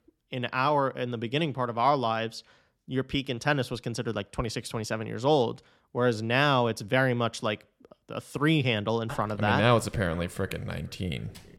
in our in the beginning part of our lives your peak in tennis was considered like 26 27 years old whereas now it's very much like a three handle in front of I that mean, now it's apparently freaking 19